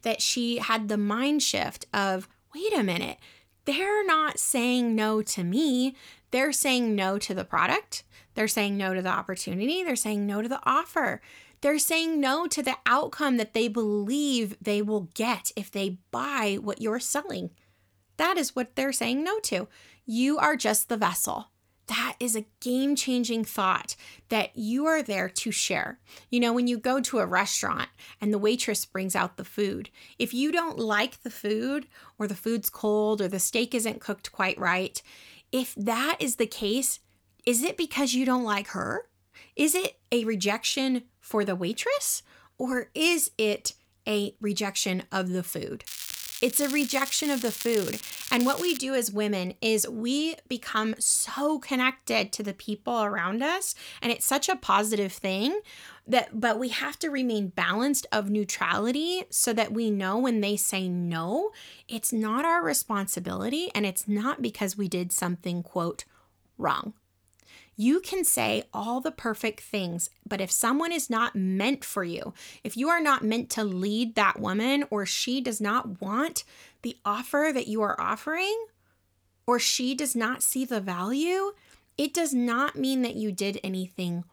that she had the mind shift of wait a minute they're not saying no to me they're saying no to the product they're saying no to the opportunity they're saying no to the offer they're saying no to the outcome that they believe they will get if they buy what you're selling that is what they're saying no to. You are just the vessel. That is a game changing thought that you are there to share. You know, when you go to a restaurant and the waitress brings out the food, if you don't like the food or the food's cold or the steak isn't cooked quite right, if that is the case, is it because you don't like her? Is it a rejection for the waitress or is it a rejection of the food? It's a rejection of the food. And what we do as women is we become so connected to the people around us. And it's such a positive thing that, but we have to remain balanced of neutrality so that we know when they say no, it's not our responsibility. And it's not because we did something, quote, wrong. You can say all the perfect things, but if someone is not meant for you, if you are not meant to lead that woman, or she does not want the offer that you are offering, or she does not see the value, it does not mean that you did anything